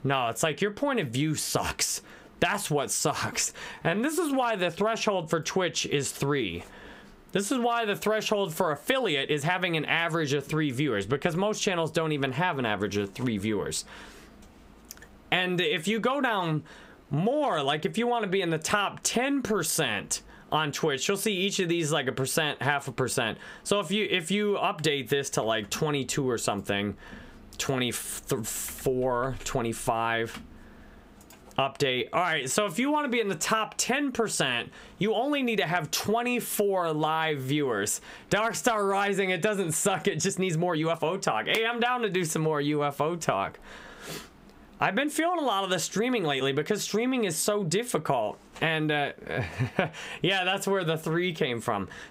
No, it's like your point of view sucks. That's what sucks. And this is why the threshold for Twitch is 3. This is why the threshold for affiliate is having an average of 3 viewers because most channels don't even have an average of 3 viewers. And if you go down more, like if you want to be in the top 10% on Twitch, you'll see each of these like a percent, half a percent. So if you if you update this to like 22 or something, 24, 25, Update. Alright, so if you want to be in the top 10%, you only need to have 24 live viewers. Dark Star Rising, it doesn't suck, it just needs more UFO talk. Hey, I'm down to do some more UFO talk. I've been feeling a lot of the streaming lately because streaming is so difficult. And uh, yeah, that's where the three came from.